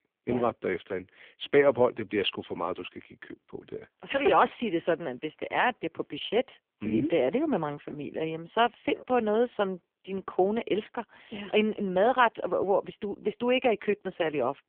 Indret ja. dig efter en spagophold, det bliver sgu for meget, du skal give køb på. Det. Er. Og så vil jeg også sige det sådan, at hvis det er, at det er på budget, fordi mm. det er det jo med mange familier, jamen så find på noget, som din kone elsker, og yeah. en, en madret, hvor, hvor hvis, du, hvis du ikke er i køkkenet særlig